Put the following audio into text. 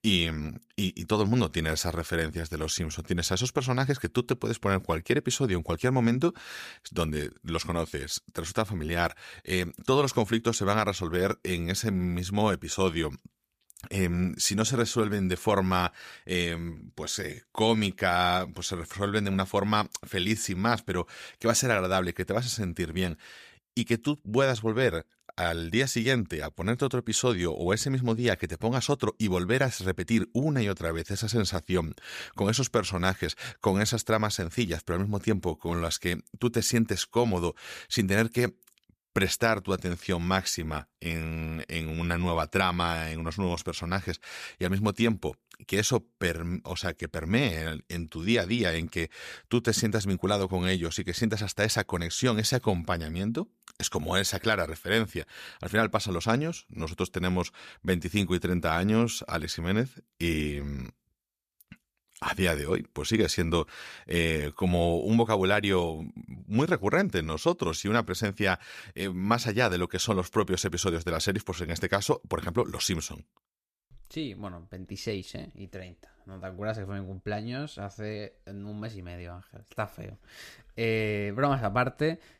y, y, y todo el mundo tiene esas referencias de los Simpsons. Tienes a esos personajes que tú te puedes poner en cualquier episodio, en cualquier momento, donde los conoces, te resulta familiar. Eh, todos los conflictos se van a resolver en ese mismo episodio. Eh, si no se resuelven de forma eh, pues eh, cómica, pues se resuelven de una forma feliz y más, pero que va a ser agradable, que te vas a sentir bien. Y que tú puedas volver al día siguiente a ponerte otro episodio o ese mismo día que te pongas otro y volver a repetir una y otra vez esa sensación con esos personajes, con esas tramas sencillas. Pero al mismo tiempo con las que tú te sientes cómodo sin tener que prestar tu atención máxima en, en una nueva trama, en unos nuevos personajes. Y al mismo tiempo que eso, per, o sea, que permee en, en tu día a día en que tú te sientas vinculado con ellos y que sientas hasta esa conexión, ese acompañamiento. Es como esa clara referencia. Al final pasan los años. Nosotros tenemos 25 y 30 años, Alex Jiménez, y a día de hoy, pues sigue siendo eh, como un vocabulario muy recurrente en nosotros y una presencia eh, más allá de lo que son los propios episodios de la serie, pues en este caso, por ejemplo, los Simpson. Sí, bueno, 26, ¿eh? Y 30. No te acuerdas que fue mi cumpleaños hace un mes y medio, Ángel. Está feo. Eh, bromas aparte.